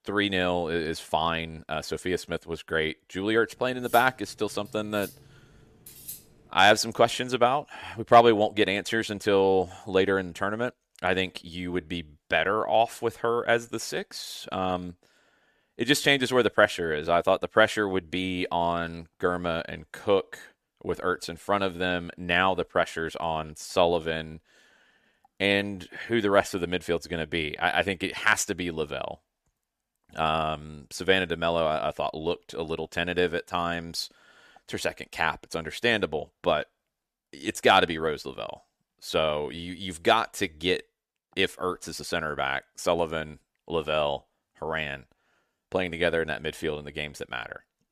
Three nil is fine. Uh, Sophia Smith was great. Julie Ertz playing in the back is still something that I have some questions about. We probably won't get answers until later in the tournament. I think you would be better off with her as the six. Um, it just changes where the pressure is. I thought the pressure would be on Gurma and Cook with Ertz in front of them. Now the pressure's on Sullivan and who the rest of the midfield's going to be. I, I think it has to be Lavelle. Um, Savannah DeMello, I, I thought, looked a little tentative at times. It's her second cap. It's understandable, but it's got to be Rose Lavelle. So you, you've got to get, if Ertz is the center back, Sullivan, Lavelle, Haran playing together in that midfield in the games that matter.